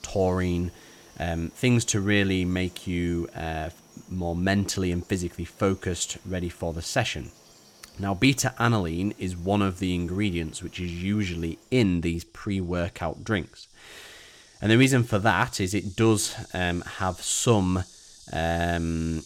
taurine, um, things to really make you uh, more mentally and physically focused, ready for the session. Now, beta aniline is one of the ingredients which is usually in these pre workout drinks. And the reason for that is it does um, have some um,